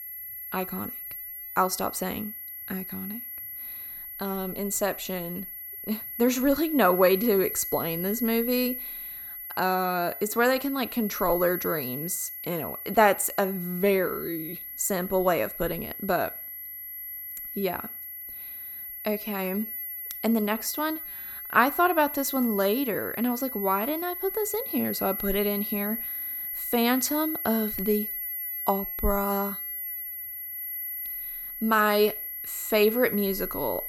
iconic. I'll stop saying iconic. Um, Inception. There's really no way to explain this movie. Uh it's where they can like control their dreams, you know. That's a very simple way of putting it, but yeah. Okay. And the next one, I thought about this one later and I was like, "Why didn't I put this in here?" So I put it in here. Phantom of the Opera. My favorite musical.